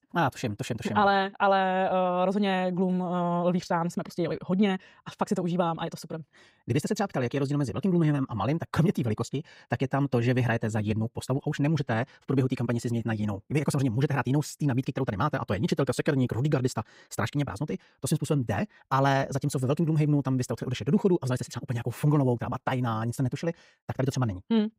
A ah, to všim, to všim, to všim. No, Ale, ale uh, rozhodně glum uh, Lvířtán jsme prostě jeli hodně a fakt si to užívám a je to super. Kdybyste se třeba ptali, jaký je rozdíl mezi velkým Gloomhavenem a malým, tak kromě té velikosti, tak je tam to, že vy hrajete za jednu postavu a už nemůžete v průběhu té kampaně si změnit na jinou. I vy jako samozřejmě můžete hrát jinou z té nabídky, kterou tady máte, a to je ničitelka, sekerník, rudigardista, strážkyně prázdnoty. To svým způsobem jde, ale zatímco ve velkém Gloomhavenu tam byste jste odešli do důchodu a vzali jste si třeba úplně nějakou funglnovou, která byla tajná, nic jste netušili, tak tady to třeba není. Hmm.